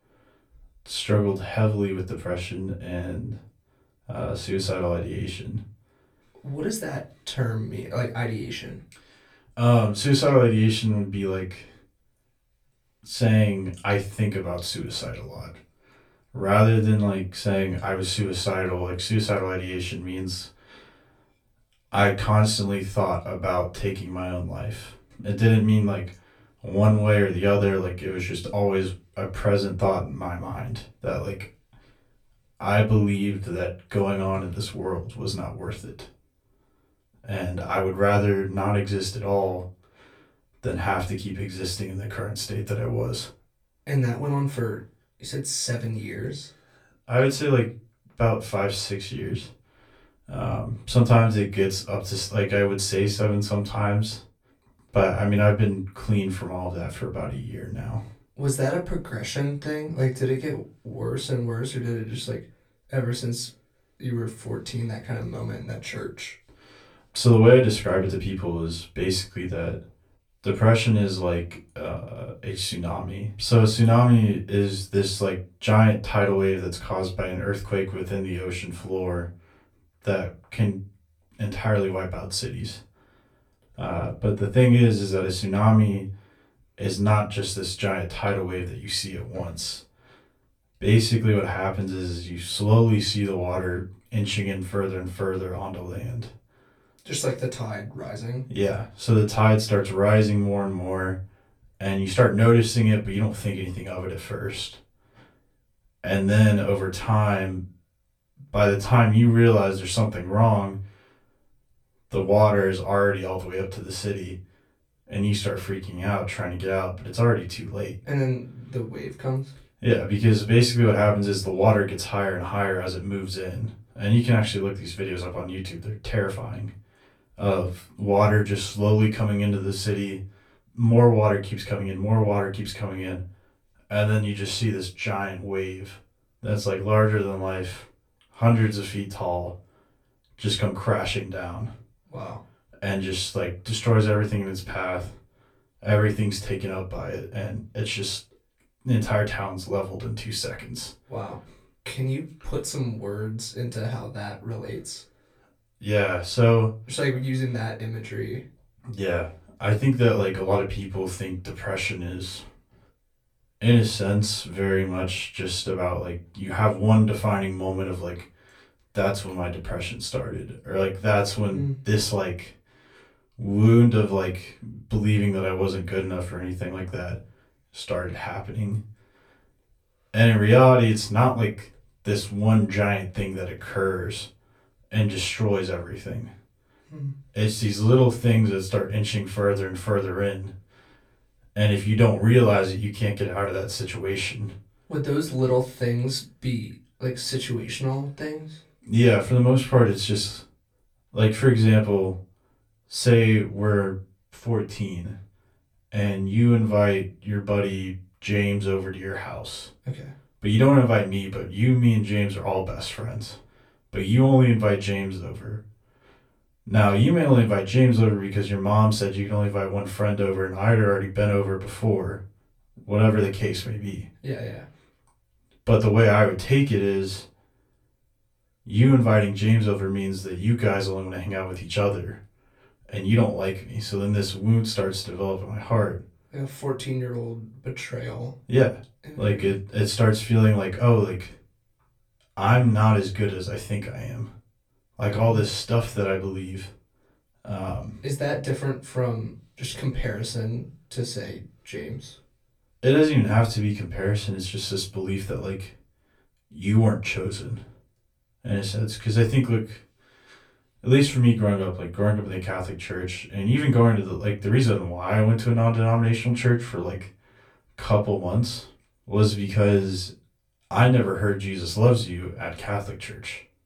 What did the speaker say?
struggled heavily with depression and uh suicidal ideation what does that term mean like ideation um suicidal ideation would be like saying i think about suicide a lot rather than like saying i was suicidal like suicidal ideation means i constantly thought about taking my own life it didn't mean like one way or the other like it was just always a present thought in my mind that like i believed that going on in this world was not worth it and i would rather not exist at all than have to keep existing in the current state that i was and that went on for you said seven years i would say like about five six years um, sometimes it gets up to like i would say seven sometimes but i mean i've been clean from all of that for about a year now was that a progression thing like did it get Worse and worse, or did it just like ever since you were 14 that kind of moment in that church? So, the way I describe it to people is basically that depression is like uh, a tsunami. So, a tsunami is this like giant tidal wave that's caused by an earthquake within the ocean floor that can entirely wipe out cities. Uh, but the thing is, is that a tsunami is not just this giant tidal wave that you see at once. Basically, what happens is you slowly see the water inching in further and further onto land. Just like the tide rising? Yeah. So the tide starts rising more and more, and you start noticing it, but you don't think anything of it at first. And then over time, by the time you realize there's something wrong, the water is already all the way up to the city, and you start freaking out trying to get out, but it's already too late. And then the wave comes? Yeah, because basically what happens is the water gets higher and higher as it moves in. And you can actually look these videos up on YouTube. They're terrifying of water just slowly coming into the city. More water keeps coming in, more water keeps coming in. And then you just see this giant wave that's like larger than life, hundreds of feet tall, just come crashing down. Wow. And just like destroys everything in its path. Everything's taken up by it. And it's just. The entire town's leveled in two seconds. Wow. Can you put some words into how that relates? Yeah. So, just like using that imagery. Yeah. I think that, like, a lot of people think depression is, in a sense, very much just about, like, you have one defining moment of, like, that's when my depression started, or, like, that's when Mm -hmm. this, like, wound of, like, believing that I wasn't good enough or anything like that. Started happening, and in reality, it's not like this one giant thing that occurs and destroys everything, hmm. it's these little things that start inching further and further in. And if you don't realize it, you can't get out of that situation. Would those little things be like situational things? Yeah, for the most part, it's just like, for example, say we're 14. And you invite your buddy James over to your house. Okay. But you don't invite me, but you, me, and James are all best friends. But you only invite James over. Now, you may only invite James over because your mom said you can only invite one friend over, and I had already been over before, whatever the case may be. Yeah, yeah. But the way I would take it is you inviting James over means that you guys only want to hang out with each other. And you don't like me. So then this wound starts to develop in my heart. Like a 14-year-old betrayal. Yeah. And like, they're... it it starts feeling like, oh, like, I'm not as good as I think I am. Like, all this stuff that I believe. Um, Is that different from just comparison to, say, James? It doesn't even have to be comparison. It's just this belief that, like, you weren't chosen. And it's because I think, like... At least for me growing up, like growing up in the Catholic Church, and even going to the, like, the reason why I went to a non denominational church for like a couple months was because I never heard Jesus loves you at Catholic Church.